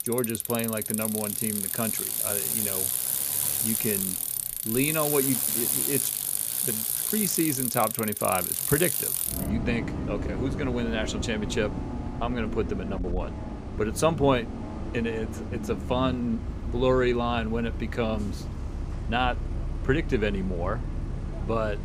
georgia's playing like the number one team in the country uh, you know you can lean on what you it, it's the preseason top 25 is predictive you think, okay, who's going to win the national championship? I'm going to put them at number one. But at some point, and it's it's a fun blurry line when it becomes not predictive anymore. But